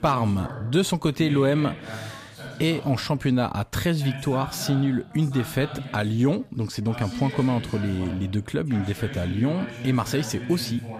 Parme. De son côté, l'OM... Et en championnat à 13 victoires, 6 nuls, une défaite à Lyon. Donc c'est donc un point commun entre les, les deux clubs, une défaite à Lyon. Et Marseille s'est aussi